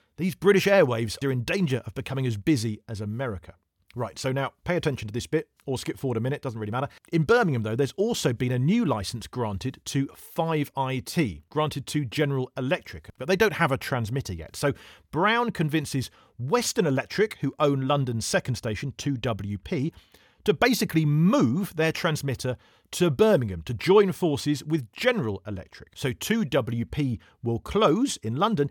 These British airwaves are in danger of becoming as busy as America. Right, so now pay attention to this bit or skip forward a minute, doesn't really matter. In Birmingham, though, there's also been a new licence granted to 5IT, granted to General Electric, but they don't have a transmitter yet. So Brown convinces Western Electric, who own London's second station, 2WP, to basically move their transmitter to Birmingham to join forces with General Electric. So 2WP will close in London